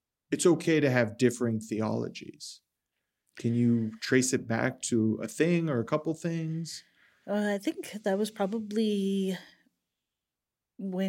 it's okay to have differing theologies can you trace it back to a thing or a couple things well, I think that was probably